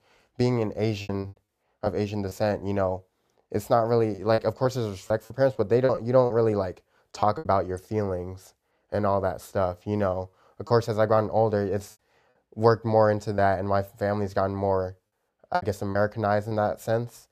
being an asian of asian descent you know it's not really like of course there's respect for parents but they don't you don't really like talk about your feelings and all that stuff you know of course as i've gotten older it's Worked more into that, and my family's gotten more, I guess, Americanized in that sense.